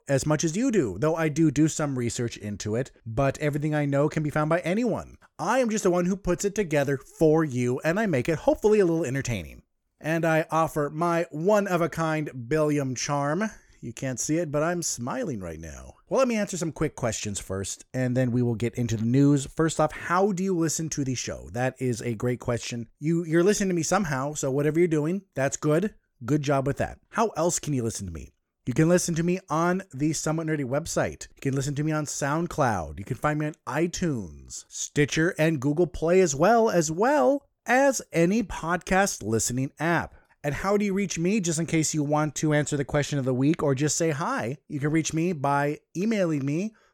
as much as you do, though I do do some research into it. But everything I know can be found by anyone i am just the one who puts it together for you and i make it hopefully a little entertaining and i offer my one of a kind billium charm you can't see it but i'm smiling right now well let me answer some quick questions first and then we will get into the news first off how do you listen to the show that is a great question you, you're listening to me somehow so whatever you're doing that's good good job with that how else can you listen to me you can listen to me on the somewhat nerdy website you can listen to me on soundcloud you can find me on itunes stitcher and google play as well as well as any podcast listening app and how do you reach me just in case you want to answer the question of the week or just say hi you can reach me by emailing me